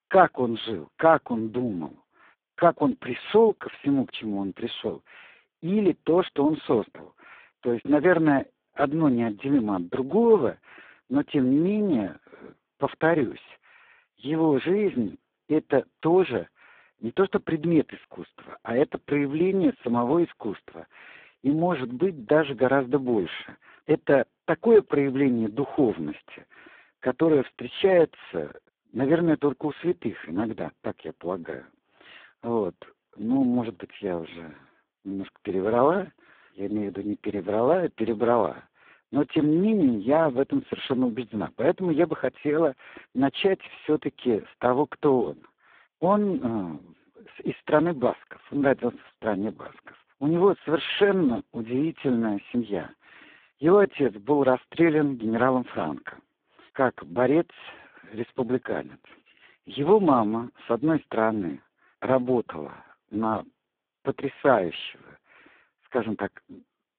как он жил, как он думал, как он пришел ко всему, к чему он пришел, или то, что он создал. То есть, наверное, одно неотделимо от другого, но тем не менее, повторюсь, его жизнь это тоже не то, что предмет искусства, а это проявление самого искусства. И может быть даже гораздо больше. Это такое проявление духовности, которое встречается, наверное, только у святых иногда, так я полагаю. Вот. Ну, может быть, я уже немножко переврала. Я имею в виду не переврала, а перебрала но тем не менее я в этом совершенно убеждена поэтому я бы хотела начать все-таки с того кто он он э, из страны басков он родился в стране басков у него совершенно удивительная семья его отец был расстрелян генералом франко как борец республиканец его мама с одной стороны работала на потрясающего скажем так